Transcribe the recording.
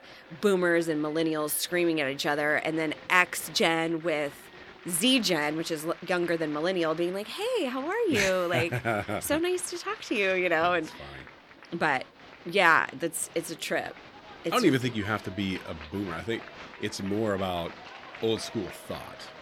boomers and millennials screaming at each other and then x gen with z gen which is l- younger than millennial being like hey how are you like so nice to talk to you you know that's and funny. but yeah that's it's a trip it's i don't a- even think you have to be a boomer i think it's more about old school thought